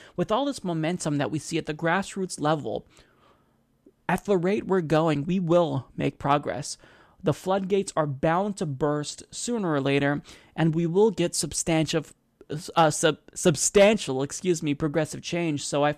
with all this momentum that we see at the grassroots level. At the rate we're going, we will make progress. The floodgates are bound to burst sooner or later, and we will get substantial, uh, sub- substantial, excuse me, progressive change. So I